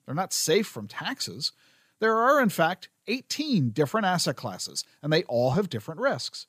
They're not safe from taxes. There are, in fact, 18 different asset classes, and they all have different risks.